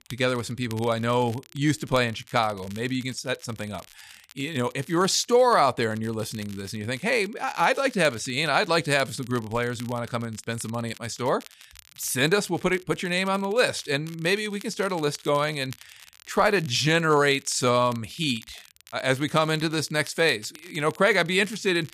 together with some people who I know used to play in Chicago. Maybe you can set something up. You know, if you're a store out there and you're listening to this and you think, Hey, I'd like to have a scene. I'd like to have some group of players who want to come in and spend some money at my store. Send us. We'll put it, put your name on the list and maybe we can start a list going and try to generate some heat as we come into this next phase. You know, Craig, I'd be interested in